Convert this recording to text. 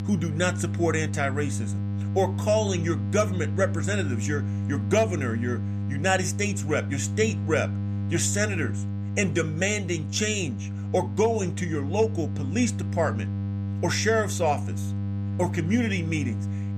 who do not support anti racism, or calling your government representatives, your, your governor, your United States rep, your state rep, your senators, and demanding change, or going to your local police department, or sheriff's office, or community meetings.